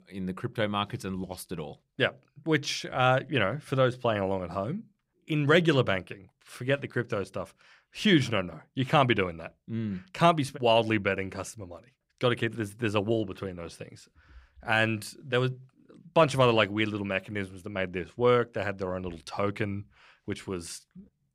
in the crypto markets and lost it all. Yeah, which uh, you know, for those playing along at home, in regular banking, forget the crypto stuff. Huge no-no. You can't be doing that. Mm. Can't be sp- wildly betting customer money. Got to keep there's-, there's a wall between those things, and there was. Bunch of other like weird little mechanisms that made this work. They had their own little token, which was.